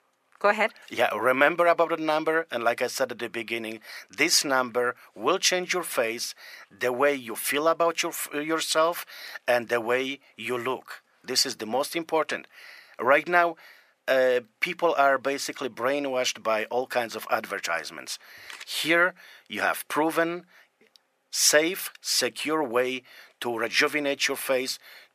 go ahead yeah remember about the number and like i said at the beginning this number will change your face the way you feel about your, yourself and the way you look this is the most important right now uh, people are basically brainwashed by all kinds of advertisements here you have proven safe secure way to rejuvenate your face